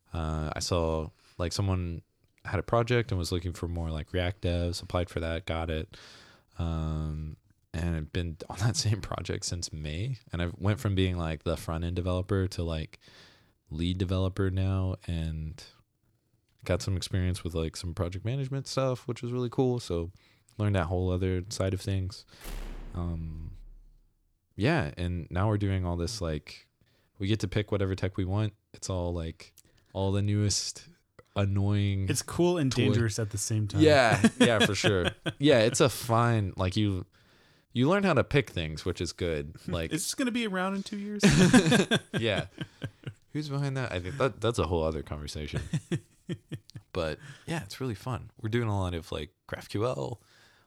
I saw like someone had a project and was looking for more like React devs. Applied for that, got it, um, and I've been on that same project since May. And I went from being like the front end developer to like lead developer now, and got some experience with like some project management stuff, which was really cool. So. Learned that whole other side of things. Um, yeah, and now we're doing all this like we get to pick whatever tech we want. It's all like all the newest annoying It's cool and toy. dangerous at the same time. Yeah, yeah, for sure. yeah, it's a fine like you you learn how to pick things, which is good. Like it's just gonna be around in two years. yeah. Who's behind that? I think that that's a whole other conversation. but yeah, it's really fun. We're doing a lot of like GraphQL